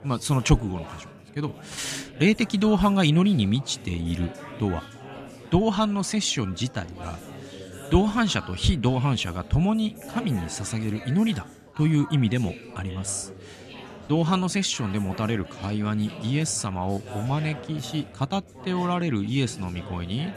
まあ、その直後の箇所なんですけど霊的同伴が祈りに満ちているとは同伴のセッション自体が同伴者と非同伴者が共に神に捧げる祈りだという意味でもあります同伴のセッションで持たれる会話にイエス様をお招きし語っておられるイエスの見声に